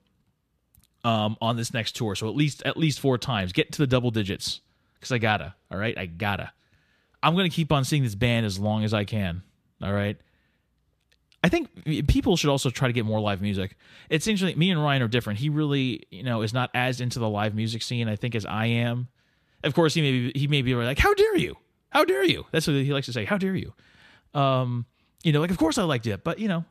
um, on this next tour so at least at least four times get to the double digits because i gotta all right i gotta i'm gonna keep on seeing this band as long as i can all right I think people should also try to get more live music. It seems like really, me and Ryan are different. He really you know, is not as into the live music scene, I think, as I am. Of course, he may be, he may be really like, how dare you? How dare you? That's what he likes to say. How dare you? Um, you know, like, of course I liked it. But, you know,